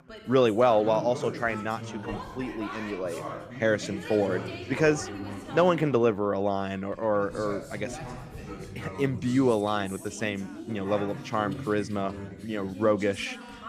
really well, while also trying not to completely emulate Harrison Ford, because no one can deliver a line or or, or I guess imbue a line with the same you know level of charm, charisma, you know, roguish